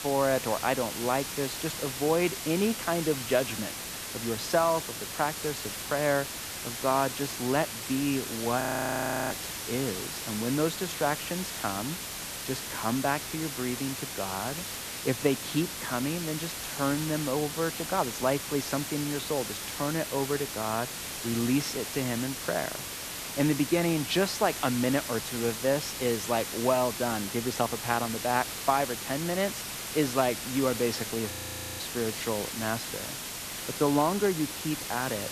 it or I don't like this. Just avoid any kind of judgment of yourself, of the practice of prayer, of God. Just let be what is. And when those distractions come, just come back to your breathing to God. If they keep coming, then just turn them over to God. It's likely something in your soul. Just turn it over to God, release it to Him in prayer. In the beginning, just like a minute or two of this is like, well done. Give yourself a pat on the back. Five or 10 minutes is like, you are basically a spiritual master. But the longer you keep at it,